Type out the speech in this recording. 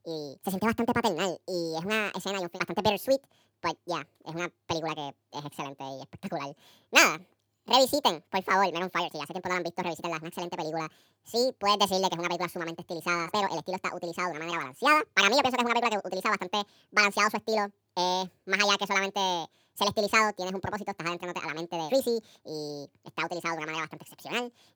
Y se siente bastante paternal. Y es una escena y un film bastante bittersweet. Pues yeah, es una película que es excelente y espectacular. Nada. Revisiten, por favor, Meg on Fire. Si hace tiempo no la han visto, revisítenla. Es una excelente película. Sí, puedes decirle que es una película sumamente estilizada. Pero el estilo está utilizado de una manera balanceada. Para mí, yo pienso que es una película que utiliza bastante. Balanceado su estilo, eh, más allá que solamente ser estilizado, tienes un propósito. Estás adentrándote a la mente de Tracy y está utilizado de una manera bastante excepcional.